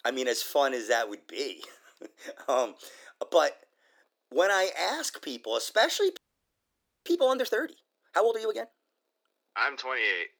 I mean, as fun as that would be, um, but when I ask people, especially people under thirty, how old are you again? I'm 28.